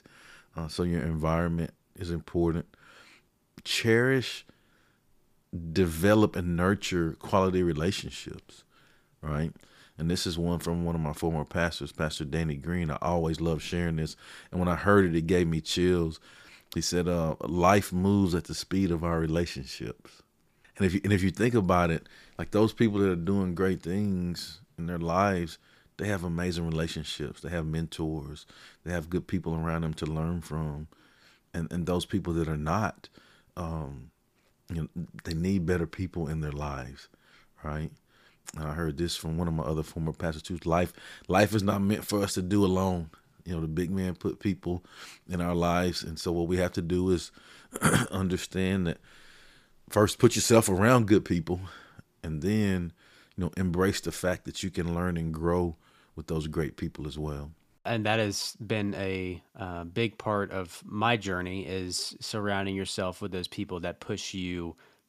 Uh, so your environment is important. cherish, develop and nurture quality relationships, right? And this is one from one of my former pastors, Pastor Danny Green. I always love sharing this. And when I heard it, it gave me chills. He said, uh, "Life moves at the speed of our relationships." And if you, and if you think about it, like those people that are doing great things in their lives, they have amazing relationships. They have mentors. They have good people around them to learn from. And and those people that are not, um, you know, they need better people in their lives, right? I heard this from one of my other former pastors. Too, life, life is not meant for us to do alone. You know, the big man put people in our lives, and so what we have to do is understand that first. Put yourself around good people, and then you know, embrace the fact that you can learn and grow with those great people as well. And that has been a uh, big part of my journey is surrounding yourself with those people that push you